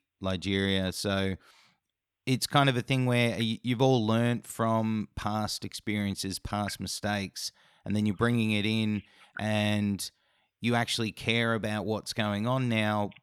Nigeria. So, it's kind of a thing where you've all learned from past experiences, past mistakes, and then you're bringing it in and. You actually care about what's going on now,